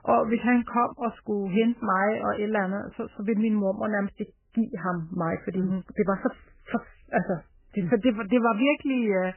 Og hvis han kom og skulle hente mig og et eller andet, så, så ville min mormor nærmest ikke give ham mig. Fordi hun, mm. det var så. For, altså, det, mm. så det, det, var, det var virkelig.